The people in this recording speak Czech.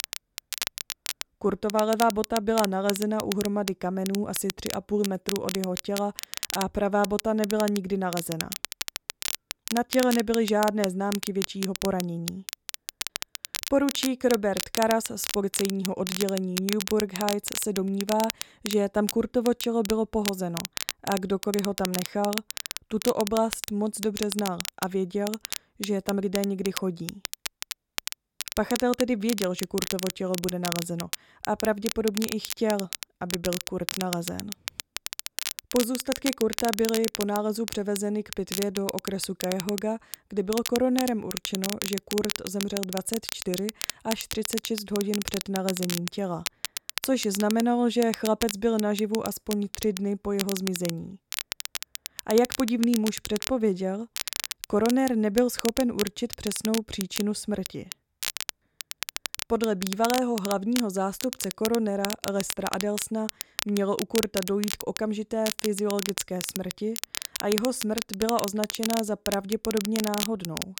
Kurtová levá bota byla nalezena u hromady kamenů asi 3,5 metru od jeho těla a pravá bota nebyla nikdy nalezena. Na těle nebyly žádné známky většího poranění. Poručík Robert Karas z policejního oddělení Newburgh Heights se domnívá, že tam kurtovo tělo bylo pohozeno a kdokoliv ho tam nechal, tuto oblast moc dobře znal a věděl, že je tam kde někdy chodí. Pachatel tedy věděl, že kurtovo tělo bude nalezeno a pravděpodobně i chtěl, aby byl kurt nalezen. Pozůstatky Kurta byly po nálezu převezeny k pitvě do okresu Kajehoga, kde bylo koronérem určeno, že Kurt zemřel 24 až 36 hodin před nalezením těla. Což znamenalo, že chlapec byl naživu aspoň tři dny po jeho zmizení. A jak podivný muž předpověděl, koronér nebyl schopen určit přesnou příčinu smrti. Podle bývalého hlavního zástupce koronera Lestra Adelsna mělo u Kurta dojít k okamžité fyziologické smrti a jeho smrt byla označena za pravděpodobně náhodnou.